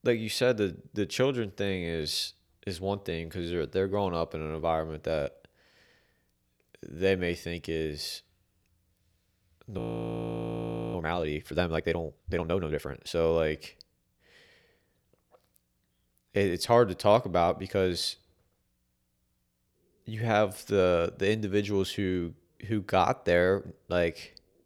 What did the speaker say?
like you said the the children thing is is one thing cuz they're they're growing up in an environment that they may think is normality for them like they don't they don't know no different so like it, it's hard to talk about because you have the the individuals who who got there like